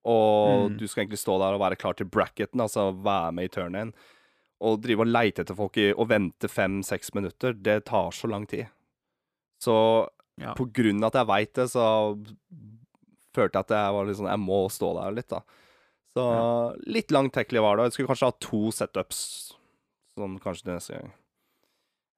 og mm. du skal egentlig stå der og være klar til bracketen, altså være med i turn 1. Og drive og lete etter folk i, og vente fem-seks minutter. Det tar så lang tid. Så ja. på grunn av at jeg veit det, så følte jeg at jeg var litt sånn, jeg må stå der litt, da. Så litt langtekkelig var det. og Jeg skulle kanskje ha to setups sånn kanskje til neste gang.